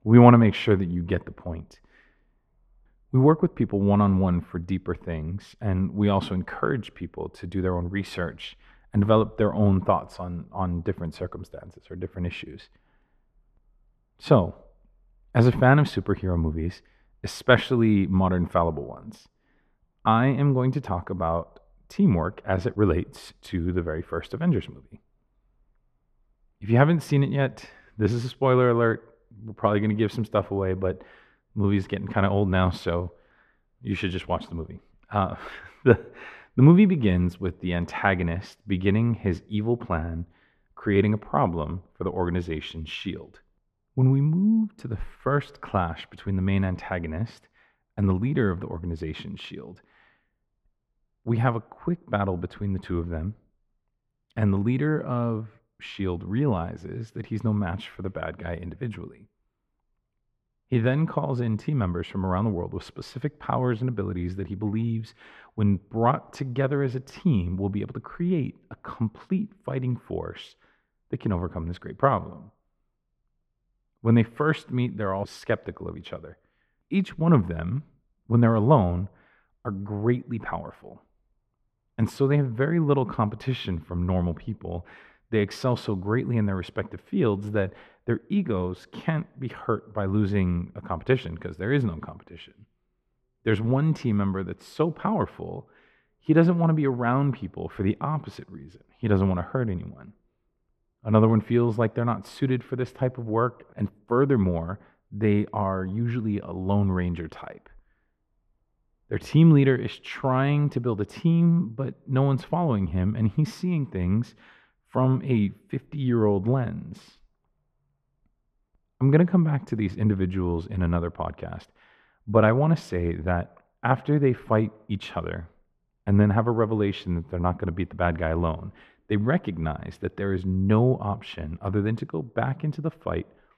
we want to make sure that you get the point we work with people one-on-one for deeper things and we also encourage people to do their own research and develop their own thoughts on on different circumstances or different issues so, as a fan of superhero movies, especially modern fallible ones, I am going to talk about teamwork as it relates to the very first Avengers movie. If you haven't seen it yet, this is a spoiler alert. We're probably going to give some stuff away, but the movie's getting kind of old now, so you should just watch the movie. Uh, the, the movie begins with the antagonist beginning his evil plan, creating a problem for the organization's shield. When we move to the first clash between the main antagonist and the leader of the organization, S.H.I.E.L.D., we have a quick battle between the two of them, and the leader of S.H.I.E.L.D. realizes that he's no match for the bad guy individually. He then calls in team members from around the world with specific powers and abilities that he believes, when brought together as a team, will be able to create a complete fighting force that can overcome this great problem. When they first meet, they're all skeptical of each other. Each one of them, when they're alone, are greatly powerful. And so they have very little competition from normal people. They excel so greatly in their respective fields that their egos can't be hurt by losing a competition because there is no competition. There's one team member that's so powerful, he doesn't want to be around people for the opposite reason. He doesn't want to hurt anyone. Another one feels like they're not suited for this type of work. And furthermore, they are usually a Lone Ranger type. Their team leader is trying to build a team, but no one's following him. And he's seeing things from a 50 year old lens. I'm going to come back to these individuals in another podcast, but I want to say that after they fight each other, and then have a revelation that they're not going to beat the bad guy alone. They recognize that there is no option other than to go back into the fight